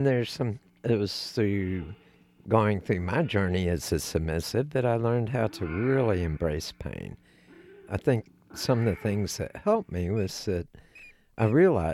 there's some, it was through going through my journey as a submissive that I learned how to really embrace pain. I think some of the things that helped me was that i